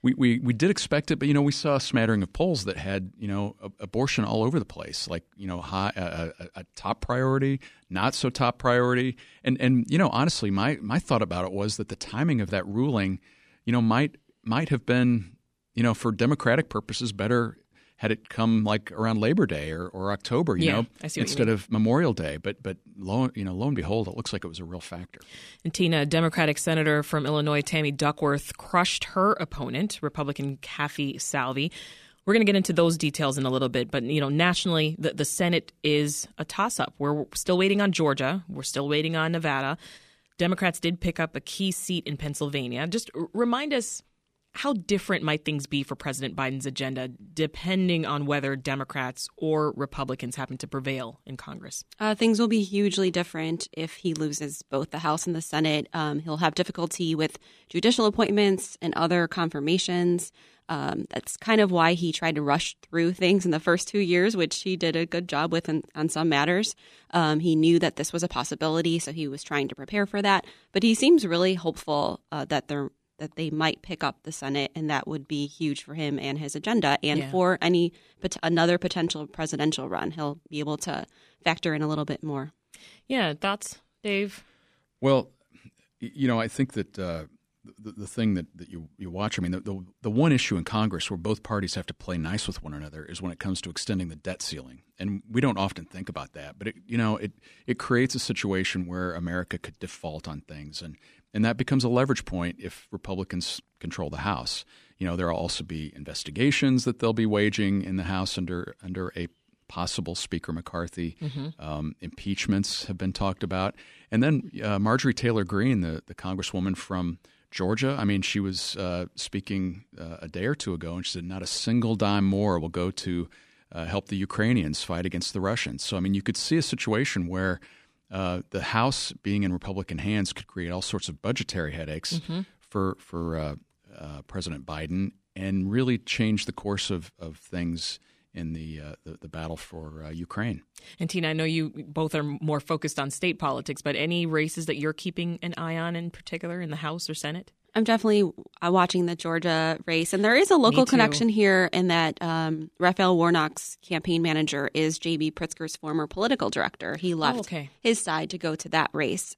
we, we we did expect it but you know we saw a smattering of polls that had you know a, abortion all over the place like you know high, a, a, a top priority not so top priority and and you know honestly my my thought about it was that the timing of that ruling you know might might have been you know for democratic purposes better had it come like around Labor Day or, or October, you yeah, know, I instead you of Memorial Day, but but lo, you know, lo and behold, it looks like it was a real factor. And Tina, Democratic Senator from Illinois, Tammy Duckworth, crushed her opponent, Republican Kathy Salvi. We're going to get into those details in a little bit, but you know, nationally, the, the Senate is a toss-up. We're still waiting on Georgia. We're still waiting on Nevada. Democrats did pick up a key seat in Pennsylvania. Just r- remind us how different might things be for president biden's agenda depending on whether democrats or republicans happen to prevail in congress uh, things will be hugely different if he loses both the house and the senate um, he'll have difficulty with judicial appointments and other confirmations um, that's kind of why he tried to rush through things in the first two years which he did a good job with in, on some matters um, he knew that this was a possibility so he was trying to prepare for that but he seems really hopeful uh, that there that they might pick up the senate and that would be huge for him and his agenda and yeah. for any but another potential presidential run he'll be able to factor in a little bit more yeah that's dave well you know i think that uh, the, the thing that, that you, you watch i mean the, the, the one issue in congress where both parties have to play nice with one another is when it comes to extending the debt ceiling and we don't often think about that but it, you know it it creates a situation where america could default on things and and that becomes a leverage point if republicans control the house. you know, there'll also be investigations that they'll be waging in the house under under a possible speaker mccarthy. Mm-hmm. Um, impeachments have been talked about. and then uh, marjorie taylor green, the, the congresswoman from georgia, i mean, she was uh, speaking uh, a day or two ago and she said not a single dime more will go to uh, help the ukrainians fight against the russians. so, i mean, you could see a situation where. Uh, the House, being in Republican hands, could create all sorts of budgetary headaches mm-hmm. for, for uh, uh, President Biden and really change the course of, of things in the, uh, the the battle for uh, Ukraine. And Tina, I know you both are more focused on state politics, but any races that you're keeping an eye on in particular in the House or Senate? I'm definitely watching the Georgia race. And there is a local connection here in that um, Raphael Warnock's campaign manager is J.B. Pritzker's former political director. He left oh, okay. his side to go to that race.